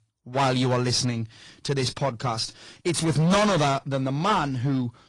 while you are listening to this podcast. It's with none other than the man who